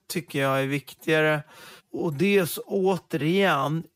tycker jag är viktigare. Och det är så återigen,